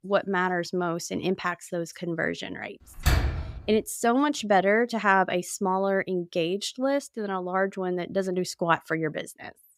what matters most and impacts those conversion rates and it's so much better to have a smaller engaged list than a large one that doesn't do squat for your business.